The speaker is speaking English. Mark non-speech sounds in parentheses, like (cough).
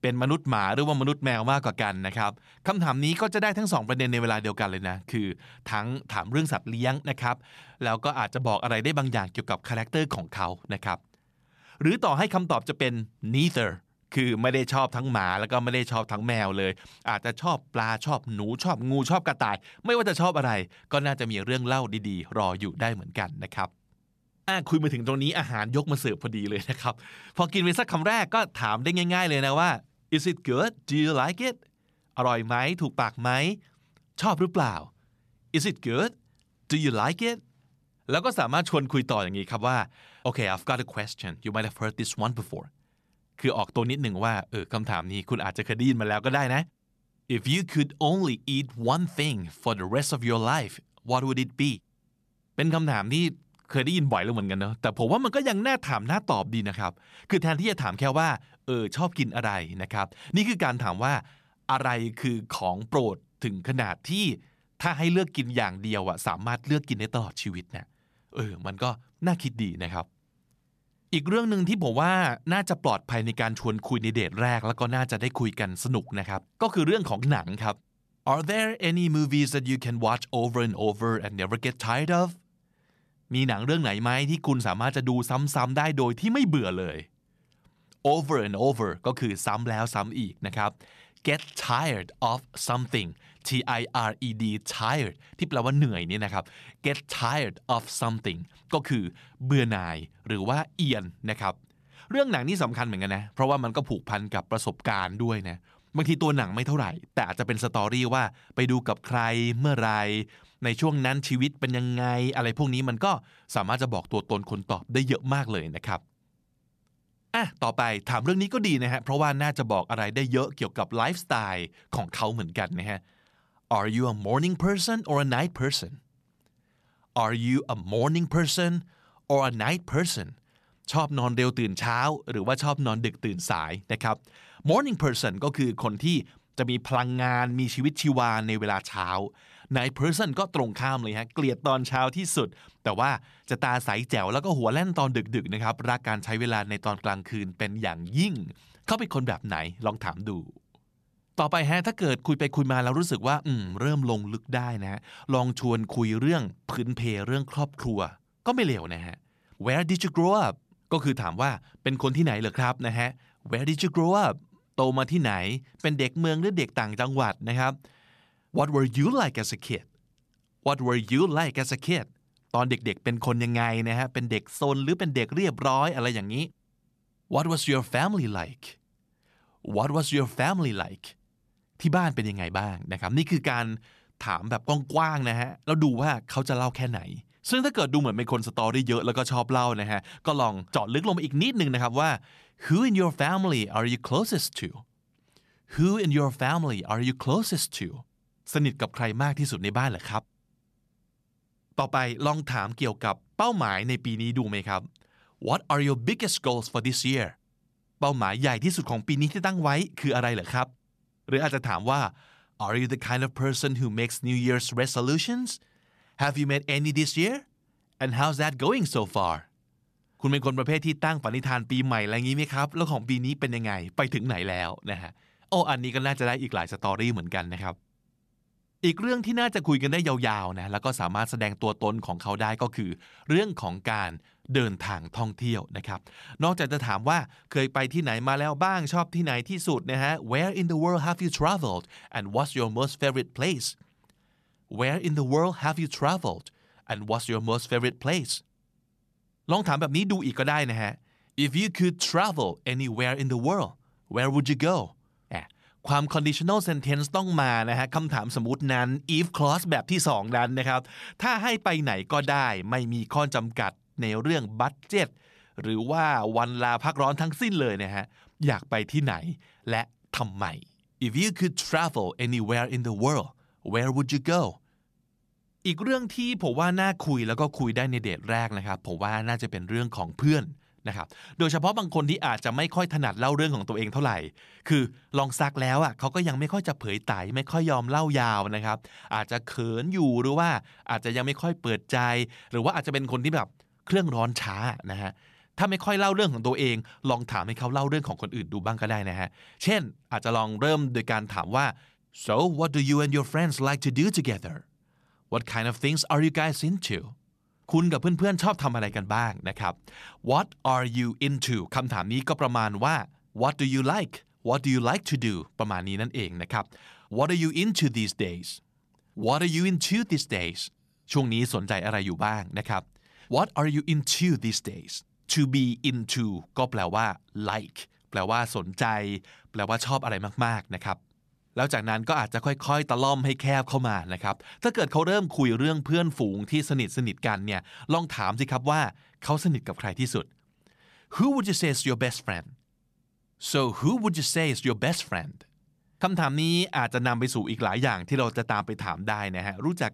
เป็นมนุษย์หมาหรือว่ามนุษย์แมวมากกว่ากันนะครับคำถามนี้ก็จะได้ทั้งสองประเด็นในเวลาเดียวกันเลยนะคือทั้งถามเรื่องสัตว์เลี้ยงนะครับแล้วก็อาจจะบอกอะไรได้บางอย่างเกี่ยวกับคาแรคเตอร์ของเขานะครับหรือต่อให้คำตอบจะเป็น neither คือไม่ได้ชอบทั้งหมาแล้วก็ไม่ได้ชอบทั้งแมวเลยอาจจะชอบปลาชอบหนูชอบงูชอบกระต่ายไม่ว่าจะชอบอะไรก็น่าจะมีเรื่องเล่าดีๆรออยู่ได้เหมือนกันนะครับอาคุยมาถึงตรงนี้อาหารยกมาเสิร์ฟพอดีเลยนะครับพอกินไปสักคำแรกก็ถามได้ง่ายๆเลยนะว่า is it good do you like it อร่อยไหมถูกปากไหมชอบหรือเปล่า is it good do you like it แล้วก็สามารถชวนคุยต่ออย่างนี้ครับว่าโอเค I've got a question you might have heard this one before คือออกตัวนิดหนึ่งว่าเออคำถามนี้คุณอาจจะเคยดยินมาแล้วก็ได้นะ If you could only eat one thing for the rest of your life what would it be เป็นคำถามที่เคยได้ยินบ่อยแล้วเหมือนกันเนาะแต่ผมว่ามันก็ยังน่าถามน่าตอบดีนะครับคือแทนที่จะถามแค่ว่าเออชอบกินอะไรนะครับนี่คือการถามว่าอะไรคือของโปรดถึงขนาดที่ถ้าให้เลือกกินอย่างเดียวอะสามารถเลือกกินได้ตลอดชีวิตเนะี่ยเออมันก็น่าคิดดีนะครับอีกเรื่องหนึ่งที่ผมว่าน่าจะปลอดภัยในการชวนคุยในเดทแรกแล้วก็น่าจะได้คุยกันสนุกนะครับก็คือเรื่องของหนังครับ Are there any movies that you can watch over and over and never get tired of มีหนังเรื่องไหนไหมที่คุณสามารถจะดูซ้ำๆได้โดยที่ไม่เบื่อเลย Over and over ก็คือซ้ำแล้วซ้ำอีกนะครับ Get tired of something T I R E D tired ที่แปลว่าเหนื่อยนี่นะครับ Get tired of something ก็คือเบื่อหน่ายหรือว่าเอียนนะครับเรื่องหนังนี่สำคัญเหมือนกันนะเพราะว่ามันก็ผูกพันกับประสบการณ์ด้วยนะบางทีตัวหนังไม่เท่าไหร่แต่อาจจะเป็นสตรอรี่ว่าไปดูกับใครเมื่อไรในช่วงนั้นชีวิตเป็นยังไงอะไรพวกนี้มันก็สามารถจะบอกตัวตนคนตอบได้เยอะมากเลยนะครับอ่ะต่อไปถามเรื่องนี้ก็ดีนะฮะเพราะว่าน่าจะบอกอะไรได้เยอะเกี่ยวกับไลฟ์สไตล์ของเขาเหมือนกันนะฮะ Are you a morning person or a night person? Are you a morning person or a night person? ชอบนอนเร็วตื่นเช้าหรือว่าชอบนอนดึกตื่นสายนะครับ Morning person ก็คือคนที่จะมีพลังงานมีชีวิตชีวาในเวลาเช้า Night person ก (up) ็ตรงข้ามเลยฮะเกลียดตอนเช้าที่สุดแต่ว่าจะตาใสาแจว๋วแล้วก็หัวแล่นตอนดึกๆนะครับรักการใช้เวลาในตอนกลางคืนเป็นอย่างยิ่งเขาเป็นคนแบบไหนลองถามดูต่อไปฮะถ้าเกิดคุยไปคุยมาแล้วรู้สึกว่าอืมเริ่มลงลึกได้นะลองชวนคุยเรื่องพื้นเพเรื่องครอบครัวก็ไม่เลวนะฮะ Where did you grow up ก็คือถามว่าเป็นคนที่ไหนเหรอครับนะฮะ Where did you grow up โตมาที่ไหนเป็นเด็กเมืองหรือเด็กต่างจังหวัดนะครับ What were you like as a kidWhat were you like as a kid ตอนเด็กๆเป็นคนยังไงนะฮะเป็นเด็กซนหรือเป็นเด็กเรียบร้อยอะไรอย่างนี้ What was your family likeWhat was your family like ที่บ้านเป็นยังไงบ้างนะครับนี่คือการถามแบบกว้างๆนะฮะเราดูว่าเขาจะเล่าแค่ไหนซึ่งถ้าเกิดดูเหมือนเป็นคนสตอร์ไเยอะแล้วก็ชอบเล่านะฮะก็ลองจอดลึกลงมาอีกนิดหนึ่งนะครับว่า who in your family are you closest to who in your family are you closest to สนิทกับใครมากที่สุดในบ้านเหรอครับต่อไปลองถามเกี่ยวกับเป้าหมายในปีนี้ดูไหมครับ what are your biggest goals for this year เป้าหมายใหญ่ที่สุดของปีนี้ที่ตั้งไว้คืออะไรเหรอครับหรืออาจจะถามว่า Are you the kind of person who makes New Year's resolutions? Have you made any this year? And how's that going so far? คุณเป็นคนประเภทที่ตั้งปณิธานปีใหม่อะไรงี้ไหมครับแล้วของปีนี้เป็นยังไงไปถึงไหนแล้วนะฮะโอ้อันนี้ก็น่าจะได้อีกหลายสตอรี่เหมือนกันนะครับอีกเรื่องที่น่าจะคุยกันได้ยาวๆนะแล้วก็สามารถแสดงตัวตนของเขาได้ก็คือเรื่องของการเดินทางท่องเที่ยวนะครับนอกจากจะถามว่าเคยไปที่ไหนมาแล้วบ้างชอบที่ไหนที่สุดนะฮะ Where in the world have you traveled and what's your most favorite placeWhere in the world have you traveled and what's your most favorite place ลองถามแบบนี้ดูอีกก็ได้นะฮะ If you could travel anywhere in the world where would you go ความ conditional sentence ต้องมานะฮะคำถามสมมุตินั้น if clause แบบที่2นั้นนะครับถ้าให้ไปไหนก็ได้ไม่มีข้อจำกัดในเรื่องบัตเจตหรือว่าวันลาพักร้อนทั้งสิ้นเลยนะฮะอยากไปที่ไหนและทำไม if you could travel anywhere in the world where would you go อีกเรื่องที่ผมว่าน่าคุยแล้วก็คุยได้ในเดทแรกนะครับผมว่าน่าจะเป็นเรื่องของเพื่อนโดยเฉพาะบางคนที่อาจจะไม่ค่อยถนัดเล่าเรื่องของตัวเองเท่าไหร่คือลองซักแล้วอ่ะเขาก็ยังไม่ค่อยจะเผยต่ไม่ค่อยยอมเล่ายาวนะครับอาจจะเขินอยู่หรือว่าอาจจะยังไม่ค่อยเปิดใจหรือว่าอาจจะเป็นคนที่แบบเครื่องร้อนช้านะฮะถ้าไม่ค่อยเล่าเรื่องของตัวเองลองถามให้เขาเล่าเรื่องของคนอื่นดูบ้างก็ได้นะฮะเช่นอาจจะลองเริ่มโดยการถามว่า so what do you and your friends like to do together what kind of things are you guys into คุณกับเพื่อนๆชอบทำอะไรกันบ้างนะครับ What are you into คำถามนี้ก็ประมาณว่า What do you like What do you like to do ประมาณนี้นั่นเองนะครับ What are you into these days What are you into these days ช่วงนี้สนใจอะไรอยู่บ้างนะครับ What are you into these days To be into ก็แปลว่า like แปลว่าสนใจแปลว่าชอบอะไรมากๆนะครับแล้วจากนั้นก็อาจจะค่อยๆตะล่อมให้แคบเข้ามานะครับถ้าเกิดเขาเริ่มคุยเรื่องเพื่อนฝูงที่สนิทสนิทกันเนี่ยลองถามสิครับว่าเขาสนิทกับใครที่สุด Who would you say is your best friend? So who would you say is your best friend? คำถามนี้อาจจะนำไปสู่อีกหลายอย่างที่เราจะตามไปถามได้นะฮะรู้จัก